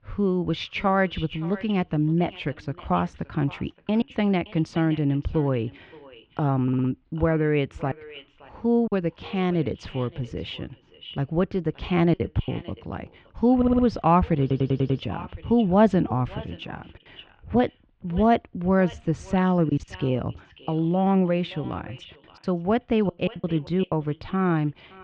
who was charged with looking at the metrics across the country, anything that concerned an employee, um, whether it's like who were the candidates for a position. Like what did the candidate pool look like? Who was offered a job? Who wasn't offered a job? What, what was the salary scale along racial lines? So what they were able to do over time